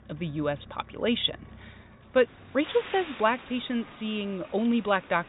of the US population. Rachel says black patients seeing only black